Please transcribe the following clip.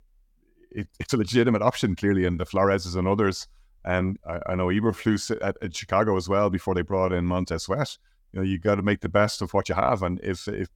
It, it's a legitimate option, clearly, and the Floreses and others. And I, I know Eberflus at, at Chicago as well. Before they brought in Montez Sweat, you know you got to make the best of what you have. And if if